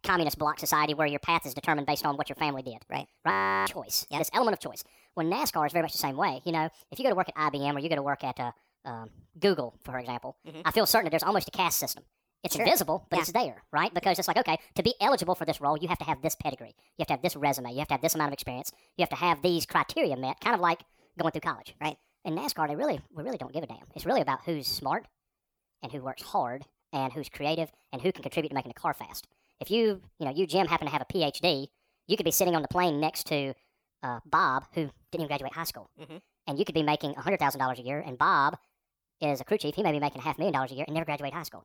communist block society where your path is determined based on what your family did right right choice yep. this element of choice when NASCAR is very much the same way, you know, if you go to work at IBM or you go to work at uh, um, Google, for example, mm-hmm. I feel certain that there's almost a caste system. It's sure. invisible, but yeah. it's there, right? Because it's like, okay, to be eligible for this role, you have to have this pedigree, you have to have this resume, you have to have this amount of experience, you have to have these criteria met, kind of like going through college, right? In NASCAR, they really we really don't give a damn. It's really about who's smart and who works hard and who's creative and who can contribute to making the car fast if you you know you jim happen to have a phd you could be sitting on the plane next to uh, bob who didn't even graduate high school mm-hmm. and you could be making a hundred thousand dollars a year and bob is a crew chief he may be making a half million dollars a year and never graduate high school